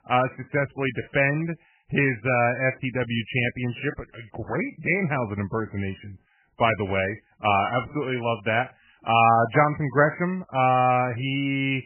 uh, successfully defend his uh, FTW championship a great Dan Danhausen impersonation by the way. Uh absolutely loved that. Uh, Jonathan Gresham uh, he